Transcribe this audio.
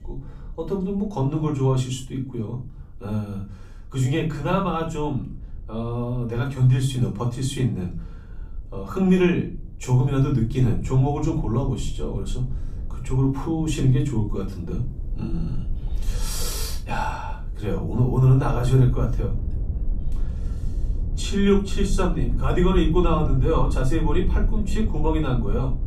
어떤 분들은 뭐 걷는 걸 좋아하실 수도 있고요 어~ 그중에 그나마 좀 어~ 내가 견딜 수 있는 버틸 수 있는 흥미를 조금이라도 느끼는 종목을 좀 골라보시죠 그래서 그쪽으로 푸시는 게 좋을 것 같은데요 음~ 야 그래요. 오늘, 오늘은 나가셔야 될것 같아요. 7673님, 가디건을 입고 나왔는데요. 자세히 보니 팔꿈치에 구멍이 난 거예요.